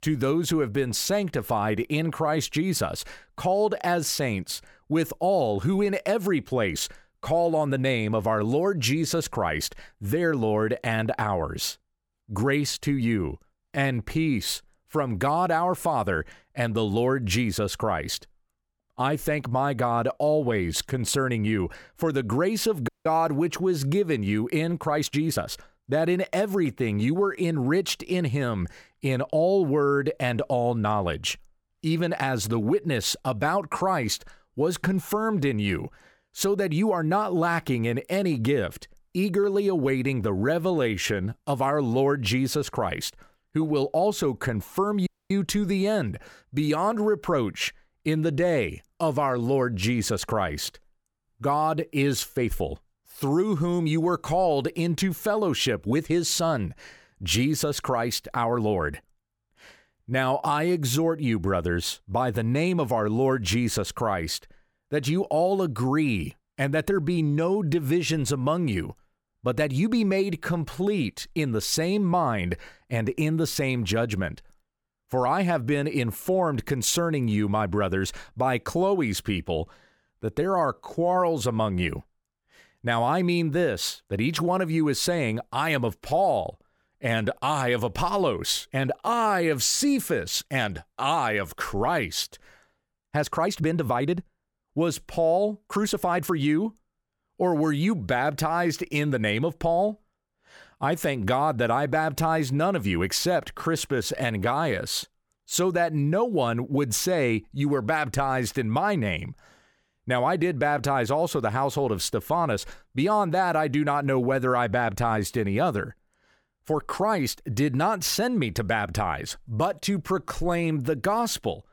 to those who have been sanctified in Christ Jesus, called as saints, with all who in every place call on the name of our Lord Jesus Christ, their Lord and ours. Grace to you, and peace from God our Father and the Lord Jesus Christ. I thank my God always concerning you for the grace of God which was given you in Christ Jesus. That in everything you were enriched in Him in all word and all knowledge, even as the witness about Christ was confirmed in you, so that you are not lacking in any gift, eagerly awaiting the revelation of our Lord Jesus Christ, who will also confirm you to the end, beyond reproach, in the day of our Lord Jesus Christ. God is faithful. Through whom you were called into fellowship with his Son, Jesus Christ our Lord. Now I exhort you, brothers, by the name of our Lord Jesus Christ, that you all agree, and that there be no divisions among you, but that you be made complete in the same mind and in the same judgment. For I have been informed concerning you, my brothers, by Chloe's people, that there are quarrels among you. Now I mean this, that each one of you is saying, I am of Paul, and I of Apollos, and I of Cephas, and I of Christ. Has Christ been divided? Was Paul crucified for you? Or were you baptized in the name of Paul? I thank God that I baptized none of you except Crispus and Gaius, so that no one would say, You were baptized in my name. Now I did baptize also the household of Stephanas beyond that I do not know whether I baptized any other for Christ did not send me to baptize but to proclaim the gospel